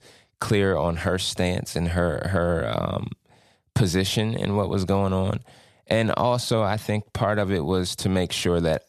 clear on her stance and her her um, position and what was going on. And also, I think part of it was to make sure that